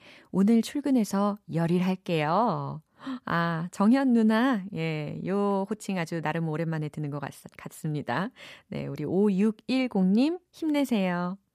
오늘 출근해서 열일할게요. 아, 정현 누나. 예, 요 호칭 아주 나름 오랜만에 드는 것 같, 같습니다. 네, 우리 5610님 힘내세요.